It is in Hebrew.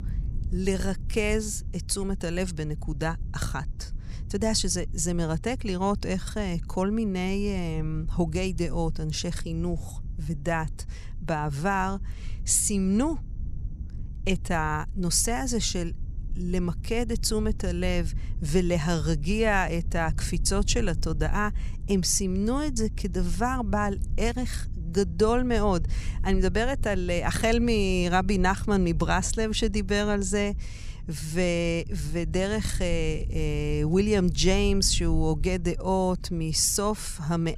לרכז את תשומת הלב בנקודה אחת. אתה יודע שזה מרתק לראות איך uh, כל מיני uh, הוגי דעות, אנשי חינוך ודת בעבר, סימנו את הנושא הזה של למקד את תשומת הלב ולהרגיע את הקפיצות של התודעה, הם סימנו את זה כדבר בעל ערך גדול מאוד. אני מדברת על... החל מרבי נחמן מברסלב שדיבר על זה, ו- ודרך וויליאם uh, ג'יימס uh, שהוא הוגה דעות מסוף